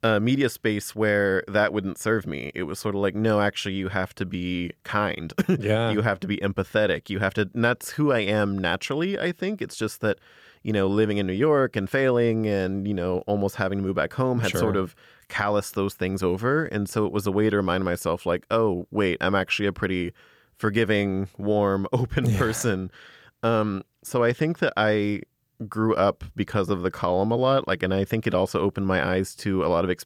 a media space where that wouldn't serve me. It was sort of like no, actually you have to be kind. yeah. You have to be empathetic. You have to and that's who I am naturally, I think. It's just that, you know, living in New York and failing and, you know, almost having to move back home had sure. sort of calloused those things over and so it was a way to remind myself like, "Oh, wait, I'm actually a pretty forgiving, warm, open yeah. person." Um so I think that I grew up because of the column a lot like and i think it also opened my eyes to a lot of